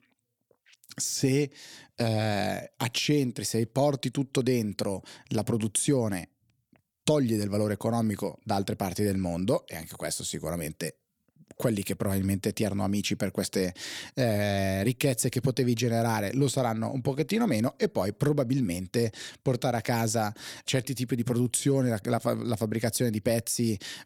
se uh, accentri, se porti tutto dentro la produzione, toglie del valore economico da altre parti del mondo e anche questo sicuramente quelli che probabilmente ti erano amici per queste eh, ricchezze che potevi generare lo saranno un pochettino meno, e poi probabilmente portare a casa certi tipi di produzione, la, la, fa, la fabbricazione di pezzi